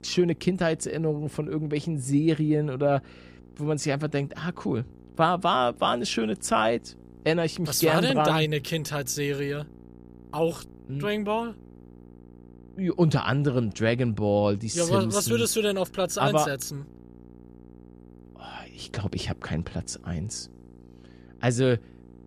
schöne Kindheitserinnerungen von irgendwelchen Serien oder wo man sich einfach denkt, ah cool, war war war eine schöne Zeit, erinnere ich mich gerne Was gern war denn dran. deine Kindheitsserie? Auch hm. Dragon Ball? Ja, unter anderem Dragon Ball, die ja, Simpsons. Ja, was würdest du denn auf Platz 1 setzen? Ich glaube, ich habe keinen Platz eins. Also,